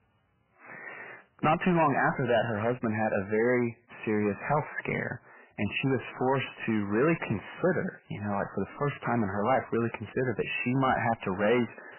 Not too long after that, her husband had a very serious health scare, and she was forced to really consider, you know, like for the first time in her life, really consider that she might have to raise